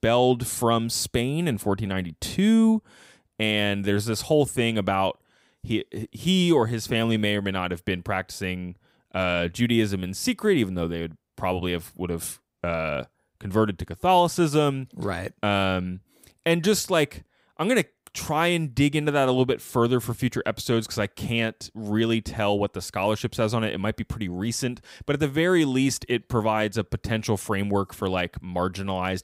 from Spain in 1492. And there's this whole thing about. He, he or his family may or may not have been practicing uh, Judaism in secret, even though they would probably have would have uh, converted to Catholicism. Right. Um, and just like, I'm going to, Try and dig into that a little bit further for future episodes because I can't really tell what the scholarship says on it. It might be pretty recent, but at the very least, it provides a potential framework for like